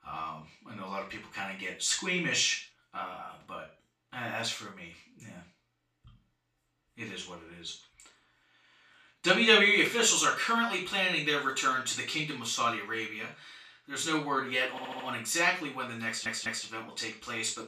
Um, I know a lot of people kind of get squeamish, uh, but as for me, yeah, it is what it is. WWE officials are currently planning their return to the Kingdom of Saudi Arabia. There's no word yet on exactly when the next event will take place, but